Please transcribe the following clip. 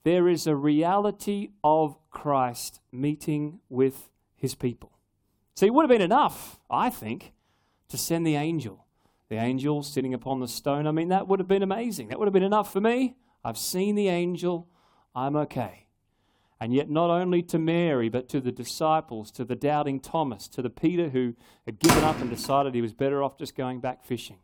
There is a reality of Christ meeting with his people. So it would have been enough I think to send the angel the angel sitting upon the stone I mean that would have been amazing that would have been enough for me I've seen the angel I'm okay and yet not only to Mary but to the disciples to the doubting Thomas to the Peter who had given up and decided he was better off just going back fishing